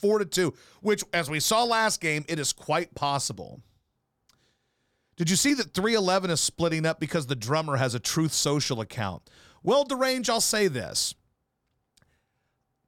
to 2, which, as we saw last game, it is quite possible. Did you see that 311 is splitting up because the drummer has a Truth Social account? Well, Derange, I'll say this